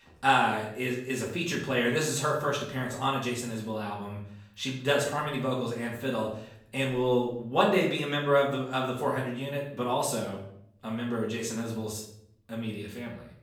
uh is is a featured player this is her first appearance on a jason isabel album she does harmony vocals and fiddle and will one day be a member of the of the 400 unit but also a member of jason isabel's immediate family